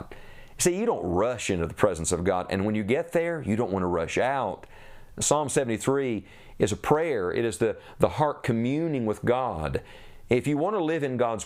See, you don't rush into the presence of God, and when you get there, you don't want to rush out. Psalm 73 is a prayer, it is the, the heart communing with God. If you want to live in God's